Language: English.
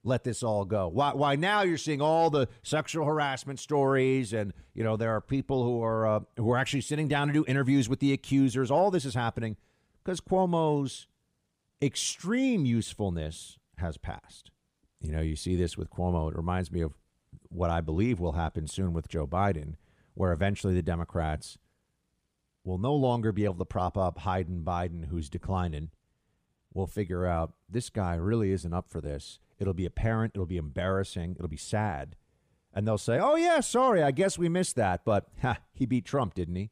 let this all go why, why now you're seeing all the sexual harassment stories and you know there are people who are uh, who are actually sitting down to do interviews with the accusers all this is happening because cuomos extreme usefulness has passed you know you see this with cuomo it reminds me of what i believe will happen soon with joe biden where eventually the Democrats will no longer be able to prop up Biden, Biden, who's declining, will figure out this guy really isn't up for this. It'll be apparent, it'll be embarrassing, it'll be sad, and they'll say, "Oh yeah, sorry, I guess we missed that." But ha, he beat Trump, didn't he?